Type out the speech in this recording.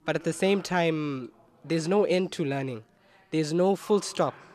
but at the same time there's no end to learning there's no full stop